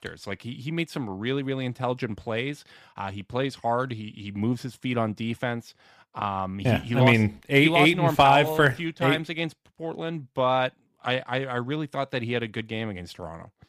Like, he he made some really, really intelligent plays. Uh, he plays hard. He he moves his feet on defense. Um, yeah, he, he I lost, mean, eight, eight or five Powell for a few times eight. against Portland, but. I, I really thought that he had a good game against Toronto.